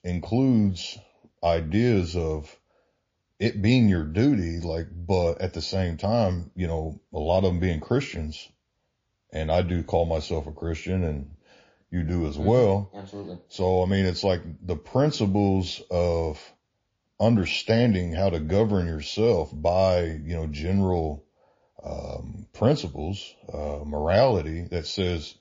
includes. Ideas of it being your duty, like, but at the same time, you know, a lot of them being Christians, and I do call myself a Christian and you do as mm-hmm. well. Absolutely. So, I mean, it's like the principles of understanding how to govern yourself by, you know, general um, principles, uh, morality that says